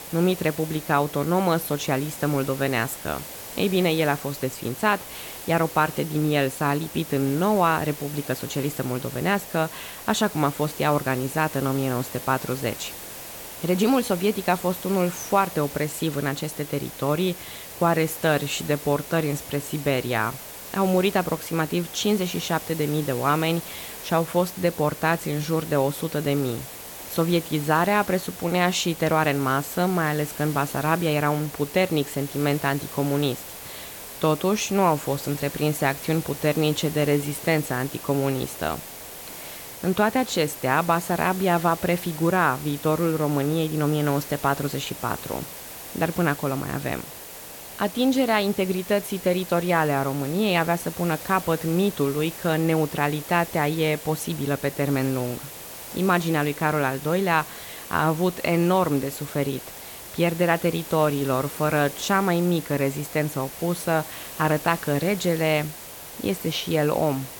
numit Republica Autonomă Socialistă Moldovenească. Ei bine, el a fost desfințat, iar o parte din el s-a lipit în noua Republică Socialistă Moldovenească, așa cum a fost ea organizată în 1940. Regimul sovietic a fost unul foarte opresiv în aceste teritorii, cu arestări și deportări înspre Siberia. Au murit aproximativ 57.000 de oameni și au fost deportați în jur de 100.000. Sovietizarea presupunea și teroare în masă, mai ales când Basarabia era un puternic sentiment anticomunist. Totuși nu au fost întreprinse acțiuni puternice de rezistență anticomunistă. În toate acestea, Basarabia va prefigura viitorul României din 1944, dar până acolo mai avem. Atingerea integrității teritoriale a României avea să pună capăt mitului că neutralitatea e posibilă pe termen lung. Imaginea lui Carol al II-lea a avut enorm de suferit. Pierderea teritoriilor, fără cea mai mică rezistență opusă, arăta că regele este și el om.